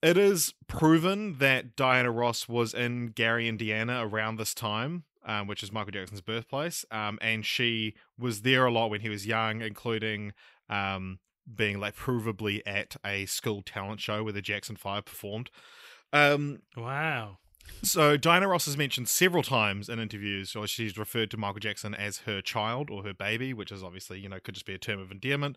it is proven that Diana Ross was in Gary Indiana around this time. Um, which is Michael Jackson's birthplace. Um, and she was there a lot when he was young, including um, being like provably at a school talent show where the Jackson Five performed. Um, wow. Wow. So Diana Ross has mentioned several times in interviews, or she's referred to Michael Jackson as her child or her baby, which is obviously you know could just be a term of endearment.